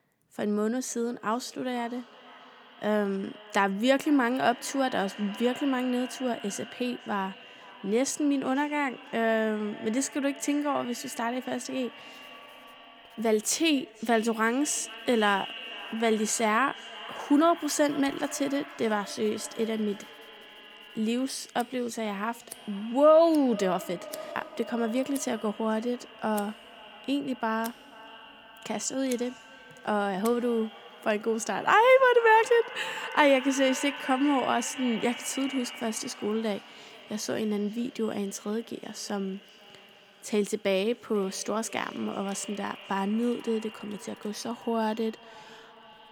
for en måned siden afslutter jeg det. Um, der er virkelig mange opture, der er også virkelig mange nedture. SAP var næsten min undergang. Uh, men det skal du ikke tænke over, hvis du starter i første G. Valte, Valtorance eller Valdisère, 100% melder til det. Det var seriøst et af mit livs oplevelser, jeg har haft. Wow, det var fedt. det kommer virkelig til at gå hurtigt og egentlig bare kaste ud i det. Og jeg håber, du for en god start. Ej, hvor er det mærkeligt. Ej, jeg kan seriøst ikke komme over. Sådan, jeg kan tydeligt huske første skoledag, jeg så en eller anden video af en 3 som talte tilbage på storskærmen og var sådan der, bare til det, det kommer til at gå så hurtigt.